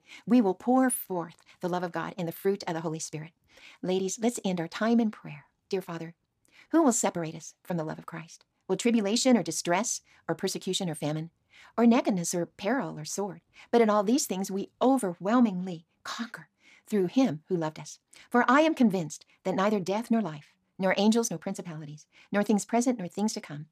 we will pour forth the love of God and the fruit of the Holy Spirit. Ladies, let's end our time in prayer. Dear Father, who will separate us from the love of Christ? Will tribulation or distress or persecution or famine or nakedness or peril or sword, but in all these things we overwhelmingly conquer through Him who loved us. For I am convinced that neither death nor life, nor angels nor principalities, nor things present nor things to come,